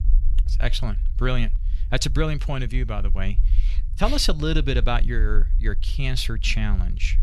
That's excellent, brilliant. That's a brilliant point of view, by the way. Tell us a little bit about your your cancer challenge.